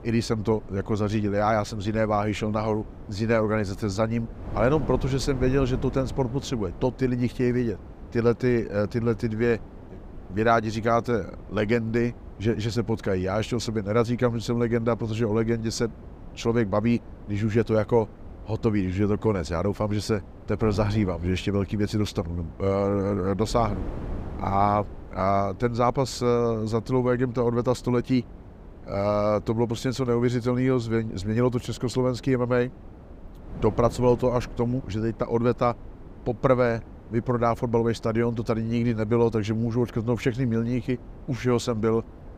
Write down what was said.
i když jsem to jako zařídil já, já jsem z jiné váhy šel nahoru, z jiné organizace za ním, ale jenom protože jsem věděl, že to ten sport potřebuje, to ty lidi chtějí vidět. Tyhle ty, tyhle ty dvě, jak vy rádi říkáte legendy, že, že, se potkají. Já ještě o sobě nerad říkám, že jsem legenda, protože o legendě se člověk baví, když už je to jako Hotový, že je to konec. Já doufám, že se teprve zahřívám, že ještě velké věci dostanu, uh, dosáhnu. A, a ten zápas uh, za Tilou Vegem, ta Odveta století, uh, to bylo prostě něco neuvěřitelného. Změnilo to československý MMA, dopracovalo to až k tomu, že teď ta Odveta poprvé vyprodá fotbalový stadion, to tady nikdy nebylo, takže můžu očkaznit všechny milníky. Už všeho jsem byl